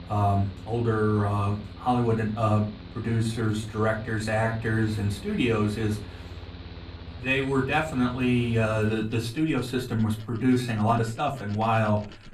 um, older uh, Hollywood uh, producers, directors, actors, and studios is they were definitely uh, the, the studio system was producing a lot of stuff. and while